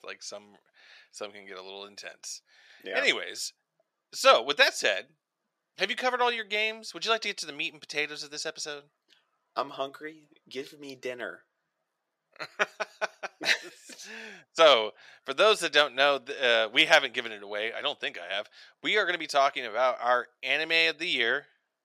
Like some some can get a little intense. Yeah. Anyways, so with that said, have you covered all your games? Would you like to get to the meat and potatoes of this episode? I'm hungry. Give me dinner. so for those that don't know uh we haven't given it away i don't think i have we are going to be talking about our anime of the year